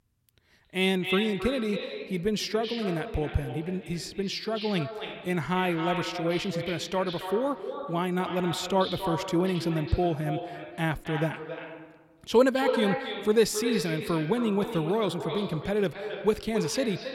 And for Ian Kennedy, he'd been struggling in that pull pin. He'd been, he's been struggling in high lever situations. He's been a starter before. Why not let him start the first two innings and then pull him after that? So, in a vacuum for this season and for winning with the Royals and for being competitive with Kansas City,